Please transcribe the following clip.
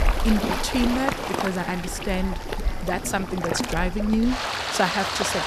in between that because I understand that's something that's driving you. So I have to